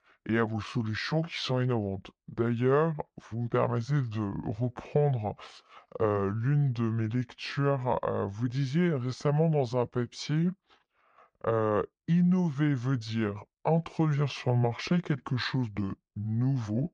et à vos solutions qui sont innovantes. D'ailleurs, vous me permettez de reprendre euh, l'une de mes lectures. Euh, vous disiez récemment dans un papier, euh, innover veut dire introduire sur le marché quelque chose de nouveau.